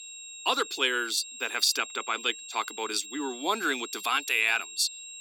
other players that have stepped up I'd like to talk about is we were wondering with DeVonte Adams